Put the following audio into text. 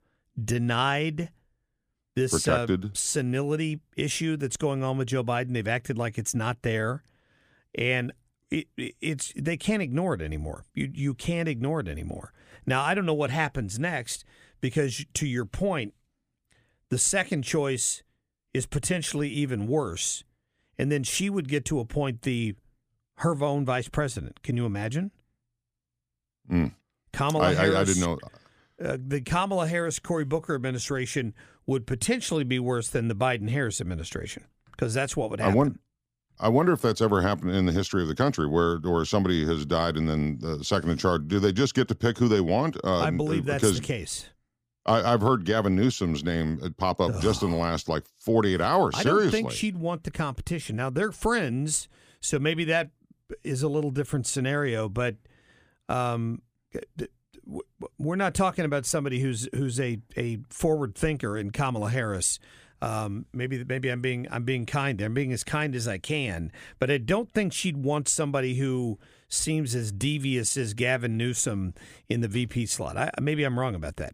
denied this uh, senility issue that's going on with Joe Biden. They've acted like it's not there, and. It, it's they can't ignore it anymore. You you can't ignore it anymore. Now I don't know what happens next because to your point, the second choice is potentially even worse, and then she would get to appoint the her own vice president. Can you imagine? Mm. Kamala I, I, Harris. I didn't know uh, the Kamala Harris Cory Booker administration would potentially be worse than the Biden Harris administration because that's what would happen. I want- I wonder if that's ever happened in the history of the country where or somebody has died and then the second in charge do they just get to pick who they want? Uh, I believe that's the case. I have heard Gavin Newsom's name pop up Ugh. just in the last like 48 hours seriously. I don't think she'd want the competition. Now they're friends, so maybe that is a little different scenario but um, we're not talking about somebody who's who's a a forward thinker in Kamala Harris. Um, maybe maybe I'm being I'm being kind. I'm being as kind as I can. But I don't think she'd want somebody who seems as devious as Gavin Newsom in the VP slot. I, Maybe I'm wrong about that.